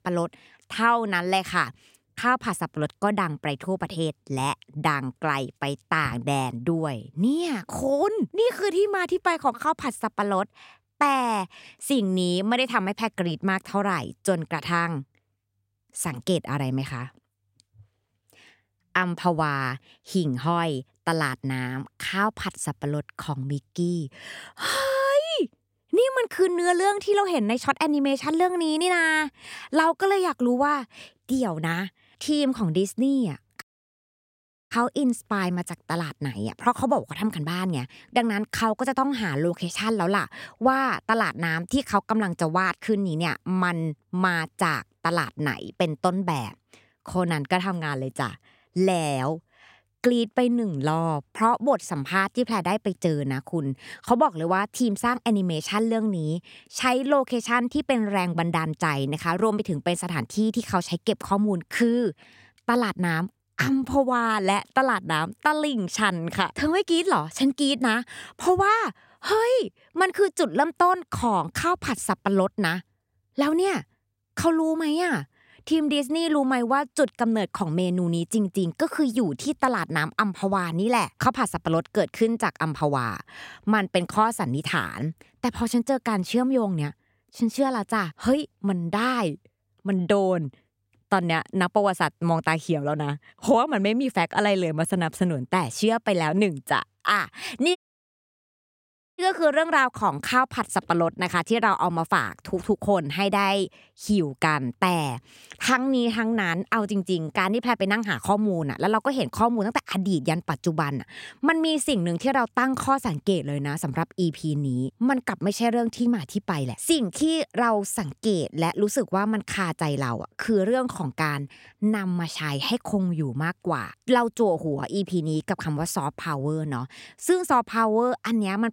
ปะรดเท่านั้นเลยค่ะข้าวผัดสับปะรดก็ดังไปทั่วประเทศและดังไกลไปต่างแดนด้วยเนี่ยคุณนี่คือที่มาที่ไปของข้าวผัสดสับปะรดแต่สิ่งนี้ไม่ได้ทำให้แพ้กรีดมากเท่าไหร่จนกระทั่งสังเกตอะไรไหมคะอัมพวาหิ่งห้อยตลาดน้ำข้าวผัดสับปะรดของมิกกี้เฮ้ยนี่มันคือเนื้อเรื่องที่เราเห็นในช็อตแอนิเมชนันเรื่องนี้นี่นะเราก็เลยอยากรู้ว่าเดี๋ยวนะทีมของดิสนีย์เขาอินสปายมาจากตลาดไหนเพราะเขาบอกเขาทำกันบ้านไงดังนั้นเขาก็จะต้องหาโลเคชันแล้วล่ะว่าตลาดน้ำที่เขากำลังจะวาดขึ้นนี้เนี่ยมันมาจากตลาดไหนเป็นต้นแบบโคนันก็ทำงานเลยจ้ะแล้วกรีดไปหนึ่งรอบเพราะบทสัมภาษณ์ที่แพรได้ไปเจอนะคุณเขาบอกเลยว่าทีมสร้างแอนิเมชันเรื่องนี้ใช้โลเคชันที่เป็นแรงบันดาลใจนะคะรวมไปถึงเป็นสถานที่ที่เขาใช้เก็บข้อมูลคือตลาดน้าอัมพวาและตลาดน้ําตลิ่งชันคะ่ะเธอไม่กีดเหรอฉันกีดนะเพราะว่าเฮ้ยมันคือจุดเริ่มต้นของข้าวผัดสับประรดนะแล้วเนี่ยเขารูา้ไหมอ่ะทีมดิสนี์รู้ไหมว่าจุดกําเนิดของเมนูนี้จริงๆก็คืออยู่ที่ตลาดน้ําอัมพวานี่แหละข้าวผัดสับประรดเกิดขึ้นจากอัมพวามันเป็นข้อสันนิษฐานแต่พอฉันเจอการเชื่อมโยงเนี่ยฉันเชื่อแล้วจ้ะเฮ้ยมันได้มันโดนตอนนี้นักประวัติศาสตร์มองตาเขียวแล้วนะโหามันไม่มีแฟกอะไรเลยมาสนับสนุนแต่เชื่อไปแล้วหนึ่งจ้ะนี่ก็คือเรื่องราวของข้าวผัดสับปะรดนะคะที่เราเอามาฝากทุกๆคนให้ได้หิวกันแต่ทั้งนี้ทั้งนั้นเอาจริงๆการที่แพรไปนั่งหาข้อมูลอ่ะแล้วเราก็เห็นข้อมูลตั้งแต่อดีตยันปัจจุบันอ่ะมันมีสิ่งหนึ่งที่เราตั้งข้อสังเกตเลยนะสําหรับ E EP- ีพีนี้มันกลับไม่ใช่เรื่องที่มาที่ไปแหละสิ่งที่เราสังเกตและรู้สึกว่ามันคาใจเราอ่ะคือเรื่องของการนํามาใช้ให้คงอยู่มากกว่าเราโจหัว E ีพีนี้กับคําว่าซอฟต์พาวเวอร์เนาะซึ่งซอฟต์พาวเวอร์อันมัน